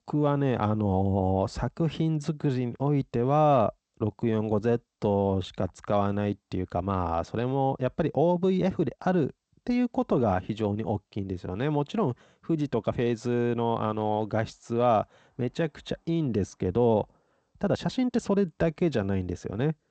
はねあのー、作品作りにおいては 645Z しか使わないっていうかまあそれもやっぱり OVF であるっていいうことが非常に大きいんですよね。もちろん富士とかフェーズの,あの画質はめちゃくちゃいいんですけどただ写真ってそれだけじゃないんですよね